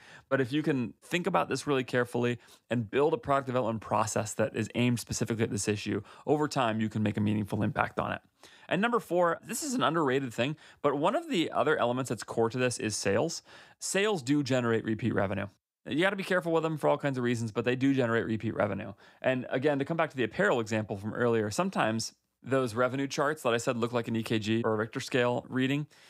But if you can think about this really carefully and build a product development process that is aimed specifically at this issue, over time you can make a meaningful impact on it. And number four, this is an underrated thing, but one of the other elements that's core to this is sales. Sales do generate repeat revenue. You gotta be careful with them for all kinds of reasons, but they do generate repeat revenue. And again, to come back to the apparel example from earlier, sometimes those revenue charts that I said look like an EKG or a Richter scale reading